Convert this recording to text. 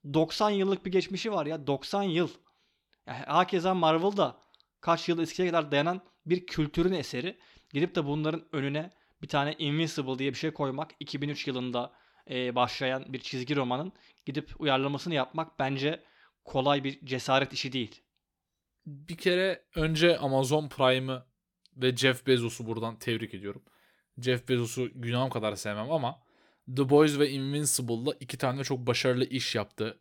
90 yıllık bir geçmişi var ya. 90 yıl. Yani Hakeza Marvel da kaç yıl eskiye kadar dayanan bir kültürün eseri. Gidip de bunların önüne bir tane Invisible diye bir şey koymak. 2003 yılında başlayan bir çizgi romanın gidip uyarlamasını yapmak bence kolay bir cesaret işi değil. Bir kere önce Amazon Prime'ı ve Jeff Bezos'u buradan tebrik ediyorum. Jeff Bezos'u günahım kadar sevmem ama The Boys ve Invincible iki tane çok başarılı iş yaptı.